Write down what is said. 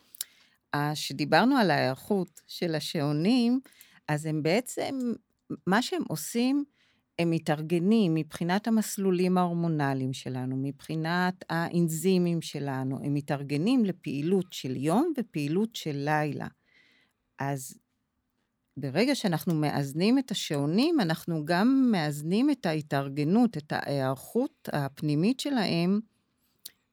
שדיברנו על ההיערכות של השעונים, אז הם בעצם, מה שהם עושים, הם מתארגנים מבחינת המסלולים ההורמונליים שלנו, מבחינת האנזימים שלנו, הם מתארגנים לפעילות של יום ופעילות של לילה. אז ברגע שאנחנו מאזנים את השעונים, אנחנו גם מאזנים את ההתארגנות, את ההיערכות הפנימית שלהם,